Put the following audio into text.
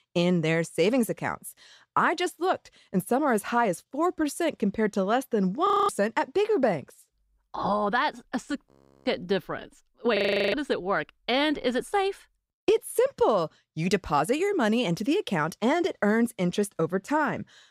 in their savings accounts. I just looked and some are as high as 4% compared to less than 1% at bigger banks. Oh, that's a significant difference. Wait, how does it work? And is it safe? It's simple. You deposit your money into the account and it earns interest over time.